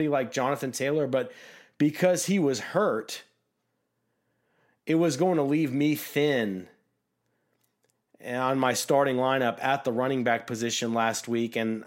like Jonathan Taylor. But because he was hurt, it was going to leave me thin. On my starting lineup at the running back position last week, and